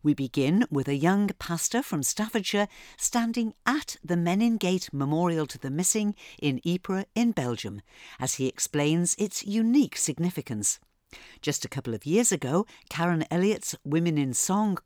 We begin with a young pastor from Staffordshire standing at the Menin Gate Memorial to the Missing in Ypres in Belgium as he explains its unique significance. Just a couple of years ago, Karen Elliott's Women in Song